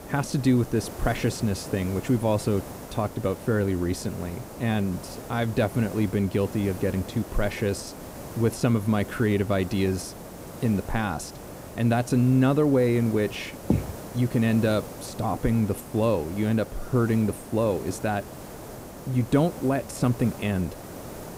uh, has to do with this preciousness thing, which we've also talked about fairly recently. And I've definitely been guilty of getting too precious with some of my creative ideas in the past. And that's another way in which you can end up stopping the flow. You end up hurting the flow is that you don't let something end.